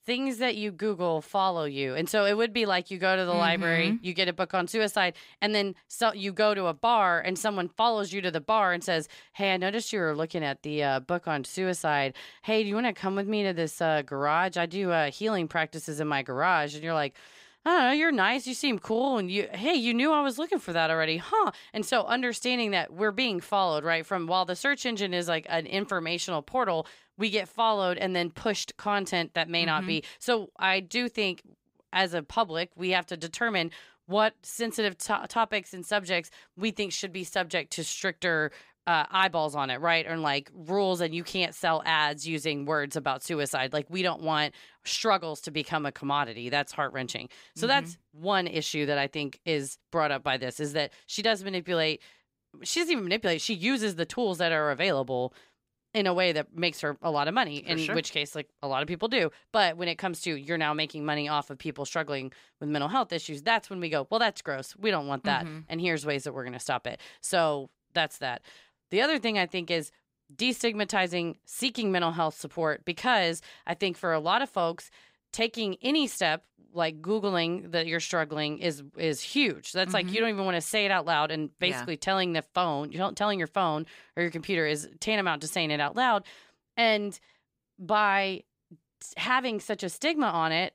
things that you Google follow you. And so it would be like you go to the mm-hmm. library, you get a book on suicide, and then so you go to a bar and someone follows you to the bar and says, Hey, I noticed you were looking at the uh, book on suicide. Hey, do you want to come with me to this uh, garage? I do uh, healing practices in my garage. And you're like, uh you're nice you seem cool and you hey you knew i was looking for that already huh and so understanding that we're being followed right from while the search engine is like an informational portal we get followed and then pushed content that may mm-hmm. not be so i do think as a public we have to determine what sensitive to- topics and subjects we think should be subject to stricter uh, eyeballs on it right and like rules and you can't sell ads using words about suicide like we don't want struggles to become a commodity that's heart-wrenching so mm-hmm. that's one issue that i think is brought up by this is that she does manipulate she doesn't even manipulate she uses the tools that are available in a way that makes her a lot of money in sure. which case like a lot of people do but when it comes to you're now making money off of people struggling with mental health issues that's when we go well that's gross we don't want that mm-hmm. and here's ways that we're going to stop it so that's that the other thing I think is destigmatizing seeking mental health support because I think for a lot of folks, taking any step like Googling that you're struggling is is huge. That's mm-hmm. like you don't even want to say it out loud. And basically, yeah. telling the phone, you don't telling your phone or your computer is tantamount to saying it out loud. And by having such a stigma on it